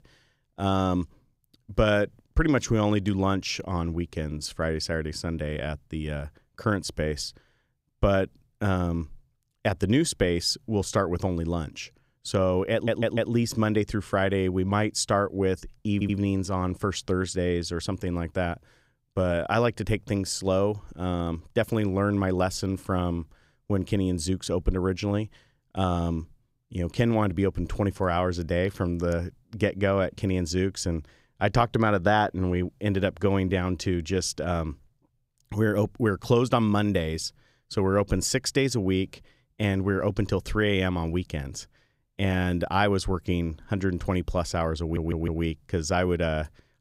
um, but pretty much we only do lunch on weekends friday saturday sunday at the uh, current space but um, at the new space we'll start with only lunch so at least monday through friday we might start with evenings on first thursdays or something like that but I like to take things slow. Um, definitely learned my lesson from when Kenny and Zooks opened originally. Um, you know, Ken wanted to be open 24 hours a day from the get go at Kenny and Zooks, and I talked him out of that. And we ended up going down to just um, we we're op- we we're closed on Mondays, so we we're open six days a week, and we we're open till 3 a.m. on weekends. And I was working 120 plus hours a week because I would uh